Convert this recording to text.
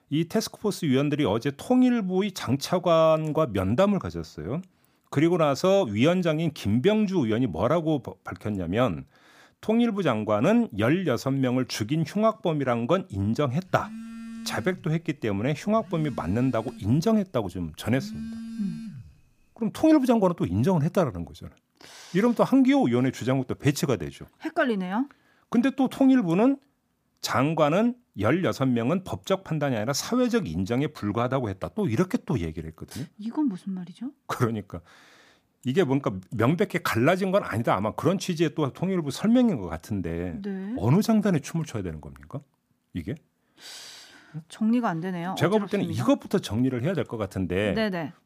이 테스크포스 위원들이 어제 통일부의 장차관과 면담을 가졌어요. 그리고 나서 위원장인 김병주 의원이 뭐라고 밝혔냐면 통일부 장관은 1 6 명을 죽인 흉악범이란 건 인정했다. 자백도 했기 때문에 흉악범이 맞는다고 인정했다고 좀 전했습니다. 음. 그럼 통일부 장관은 또 인정을 했다라는 거죠. 이면또 한기호 의원의 주장부터 배치가 되죠. 헷갈리네요. 근데 또 통일부는 장관은 1 6 명은 법적 판단이 아니라 사회적 인정에 불과하다고 했다. 또 이렇게 또 얘기를 했거든요. 이건 무슨 말이죠? 그러니까 이게 뭔가 명백히 갈라진 건 아니다. 아마 그런 취지의또 통일부 설명인 것 같은데 네. 어느 장단에 춤을 춰야 되는 겁니까? 이게? 정리가 안 되네요. 제가 볼 때는 없습니까? 이것부터 정리를 해야 될것 같은데, 네네.